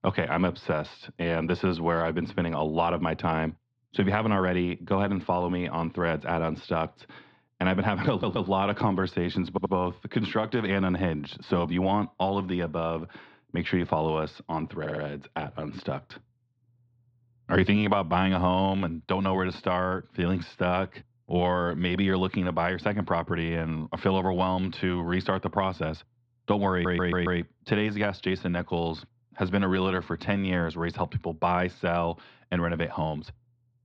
Okay, I'm obsessed. And this is where I've been spending a lot of my time. So if you haven't already, go ahead and follow me on threads at Unstucked. And I've been having a lot of conversations, both constructive and unhinged. So if you want all of the above. Make sure you follow us on threads at unstucked. Are you thinking about buying a home and don't know where to start, feeling stuck? Or maybe you're looking to buy your second property and feel overwhelmed to restart the process? Don't worry. Today's guest, Jason Nichols, has been a realtor for 10 years where he's helped people buy, sell, and renovate homes.